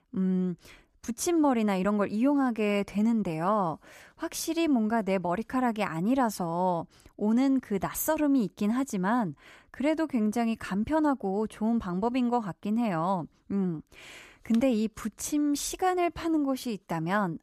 음, 붙임머리나 이런 걸 이용하게 되는데요. 확실히 뭔가 내 머리카락이 아니라서 오는 그 낯설음이 있긴 하지만, 그래도 굉장히 간편하고 좋은 방법인 것 같긴 해요. 음. 근데 이 붙임 시간을 파는 곳이 있다면,